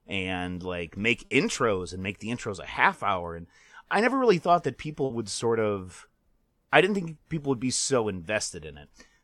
and like make intros and make the intros a half hour and i never really thought that people would sort of i didn't think people would be so invested in it